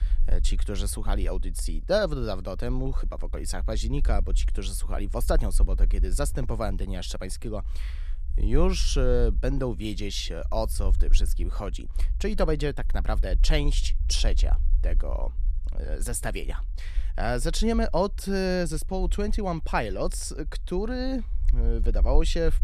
Ci, którzy słuchali audycji dawno, dawno temu, chyba w okolicach października, bo ci, którzy słuchali w ostatnią sobotę, kiedy zastępowałem Denia Szczepańskiego, już będą wiedzieć o co w tym wszystkim chodzi. Czyli to będzie tak naprawdę część trzecia tego zestawienia. Zaczniemy od zespołu 21 Pilots, który. Wydawało się w